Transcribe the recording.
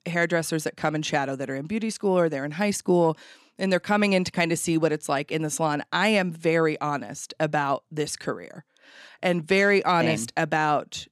hairdressers that come in shadow that are in beauty school or they're in high school and they're coming in to kind of see what it's like in the salon. I am very honest about this career and very honest Damn. about.